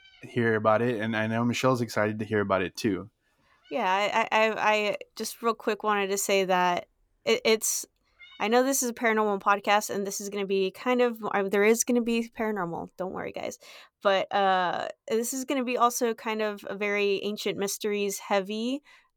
hear about it and i know michelle's excited to hear about it too yeah i i, I just real quick wanted to say that it, it's I know this is a paranormal podcast, and this is going to be kind of there is going to be paranormal. Don't worry, guys, but uh, this is going to be also kind of a very ancient mysteries heavy